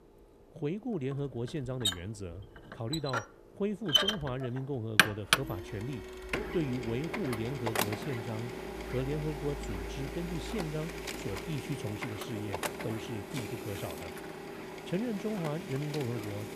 ：回顾联合国宪章的原则，考虑到。恢复中华人民共和国的合法权利，对于维护联合国宪章和联合国组织根据宪章所必须从事的事业，都是必不可少的。承认中华人民共和国